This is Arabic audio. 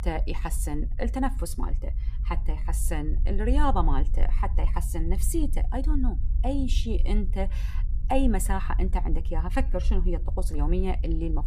يحسن التنفس مالته حتى يحسن الرياضة مالته حتى يحسن نفسيته أي أي شيء أنت اي مساحه انت عندك اياها فكر شنو هي الطقوس اليوميه اللي